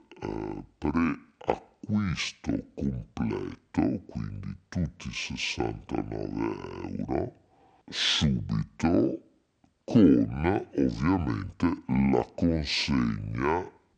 preacquisto completo, quindi tutti i 69 euro, subito con ovviamente la consegna